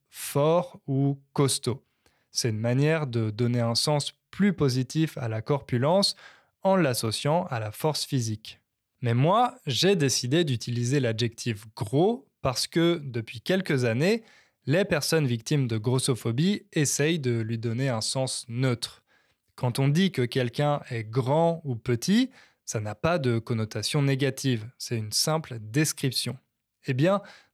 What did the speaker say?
fort ou costauds. C'est une manière de donner un sens plus positif à la corpulence en l'associant à la force physique. Mais moi, j'ai décidé d'utiliser l'adjectif gros parce que, depuis quelques années, les personnes victimes de grossophobie essayent de lui donner un sens neutre. Quand on dit que quelqu'un est grand ou petit, ça n'a pas de connotation négative, c'est une simple description. Eh bien,